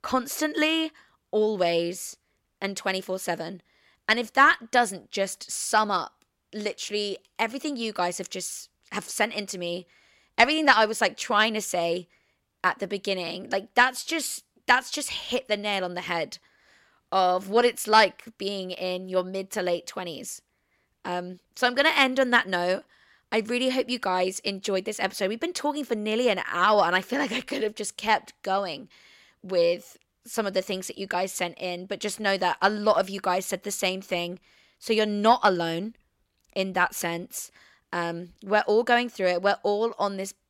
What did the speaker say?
constantly, always, and twenty four seven. And if that doesn't just sum up literally everything you guys have just have sent into me, everything that I was like trying to say at the beginning, like that's just that's just hit the nail on the head of what it's like being in your mid to late twenties. Um, so I'm going to end on that note i really hope you guys enjoyed this episode we've been talking for nearly an hour and i feel like i could have just kept going with some of the things that you guys sent in but just know that a lot of you guys said the same thing so you're not alone in that sense um, we're all going through it we're all on this